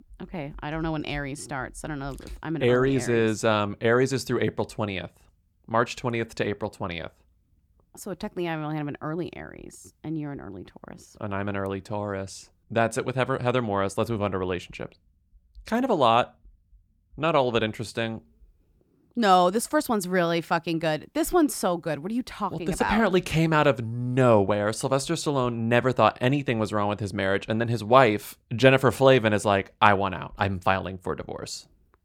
Okay, I don't know when Aries starts. I don't know. If I'm an Aries. Early Aries is um Aries is through April twentieth, March twentieth to April twentieth. So technically, I'm have an early Aries, and you're an early Taurus, and I'm an early Taurus. That's it with Heather, Heather Morris. Let's move on to relationships. Kind of a lot, not all of it interesting no this first one's really fucking good this one's so good what are you talking well, this about this apparently came out of nowhere sylvester stallone never thought anything was wrong with his marriage and then his wife jennifer flavin is like i want out i'm filing for divorce